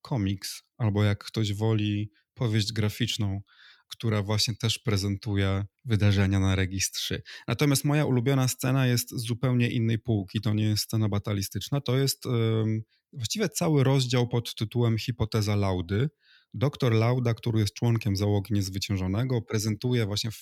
komiks albo jak ktoś woli powieść graficzną która właśnie też prezentuje wydarzenia na registrzy. Natomiast moja ulubiona scena jest z zupełnie innej półki, to nie jest scena batalistyczna, to jest yy, właściwie cały rozdział pod tytułem Hipoteza Laudy. Doktor Lauda, który jest członkiem Załogi Niezwyciężonego, prezentuje właśnie